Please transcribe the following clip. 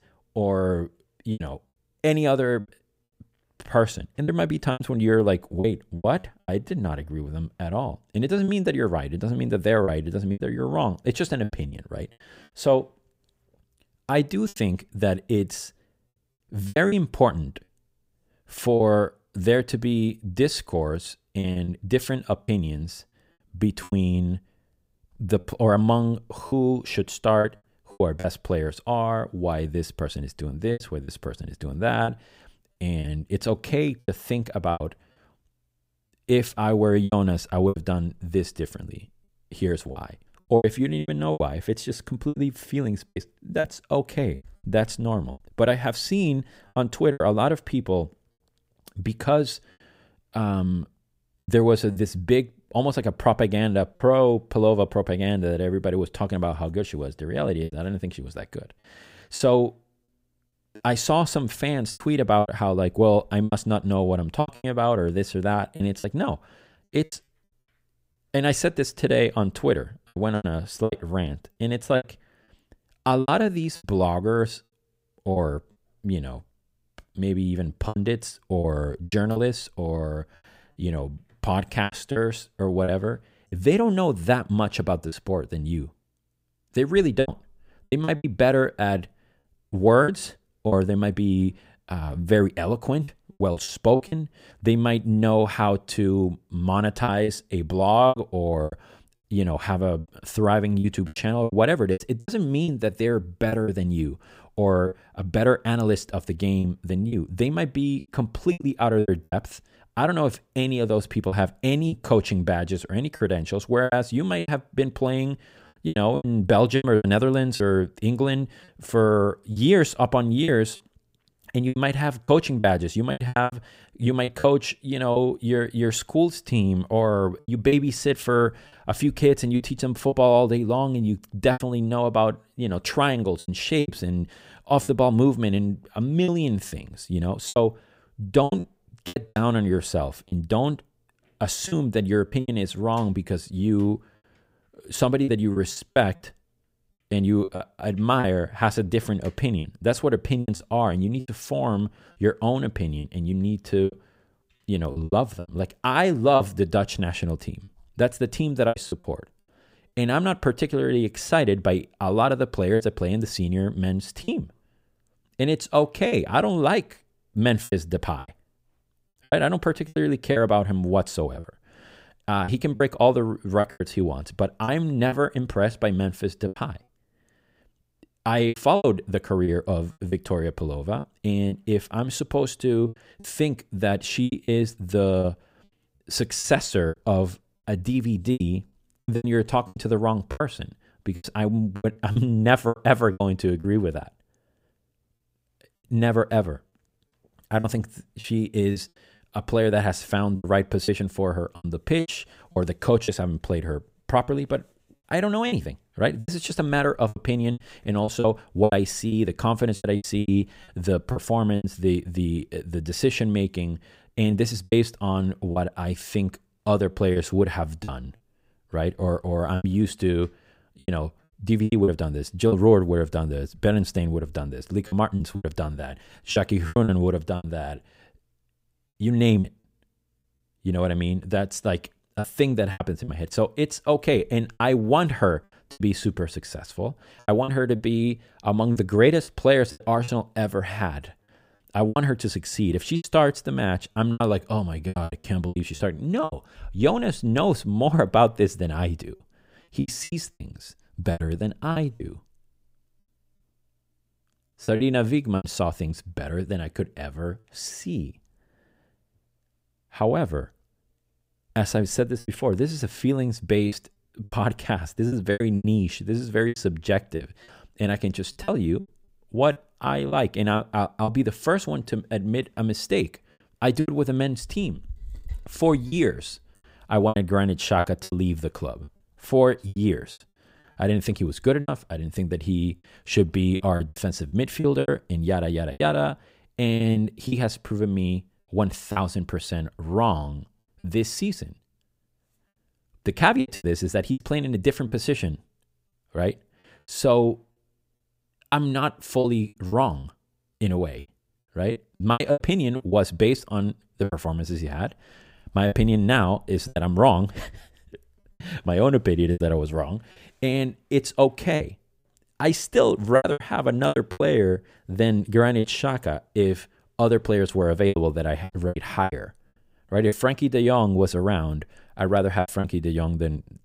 or you know any other Person. And there might be times when you're like, wait, what? I did not agree with them at all. And it doesn't mean that you're right. It doesn't mean that they're right. It doesn't mean that you're wrong. It's just an opinion, right? So I do think that it's very important for there to be discourse and different opinions between the or among who should start, who our best players are, why this person is doing this, why this person is doing that and it's okay to think about if i were jonas i would have done this differently here's why or if you didn't even know why if it's just completely feeling space that's okay that's normal but i have seen on twitter a lot of people because um, there was a, this big almost like a propaganda pro Pelova propaganda that everybody was talking about how good she was the reality is that i didn't think she was that good so I saw some fans tweet about it, how like, well, I must not know what I'm talking about or this or that and it's like, no. It's and I said this today on Twitter. I went on a slight rant. And it's like a lot of these bloggers or, you know, maybe even pundits or journalists or you know, podcasters or whatever, if they don't know that much about the sport than you, they really don't. They might be better at words or they might be uh, very eloquent well-spoken they might know how to monetize a blog or you know have a thriving youtube channel or whatever it is it doesn't mean that they're better than you or a better analyst of the game than you they might be completely out of their depth i don't know if any of those people have any coaching badges or any credentials whereas you might have been playing you know in belgium or the netherlands or england for years upon years and you might have coaching badges you might have you might coach you know your your school's team or you babysit for a few kids and you teach them football all day long and you definitely know about you know triangles and shapes and off the ball movement and a million things you know so don't get down on yourself and don't assume that your opinion is wrong because you Somebody that you respect and you uh, admire has a different opinion. That's what opinions are. And you need to form your own opinion and you need to, you know, love them. Like, I love the Dutch national team. That's the team that I support. And I'm not particularly excited by a lot of the players that play in the senior men's team. And it's okay. I don't like Memphis Depay, right? I don't particularly care about him whatsoever. Uh, he can break all the records he wants, but I'm never impressed by Memphis Depay. I followed the career of Victoria Palova, and if I'm supposed to think that she is the successor of a DVD, then you're talking to the wrong person because I would, I'm never, ever going to agree with that. Never, ever. I don't think th- she is. A player that has found the right position for her on the pitch, or the coaches haven't played her properly, but I don't know anything, right? This is just a matter of opinion and also what I see the confidence that I see, the performance, the the the decision making. And this is based on what I think other players would have done, right? Or or I'm used to, you know, DVD would have done this, Jill Roard would have done this, Berenstain would have done this, Lika Martins would have done that, Shaki Hrunan would have done that you name it you know what i mean that's like a thing that happens in my head so it's okay and i want her to be super successful i want her to be among the greatest players that arsenal ever had i want her to succeed if she starts the match i'm not like oh my god i can't believe she started no jonas knows more about this than i do he sees things better than i do. sardina wigman saw things better than i could ever see however as i've said this before this is a feelings based podcast this is very niche this is very subjective and i can just tell you what i like and I'll, I'll be the first one to admit a mistake i do it with a men's team for years i wanted granit shaka to leave the club for years i didn't think he was good enough i didn't think that he should be our defensive midfielder and yada yada yada and he has proven me 1000% wrong this season. The caveat to this is that he's playing in a different position, right? So I'm not fully wrong in a way, right? My opinion was based on the performances he had. My opinion now is that I'm wrong. My own opinion is that I was wrong and it's okay. I still rather have another player than Granit Shaka if. Other players were available that I rate higher, right? If Frankie de Jong was around, I'd rather have Frankie de Jong than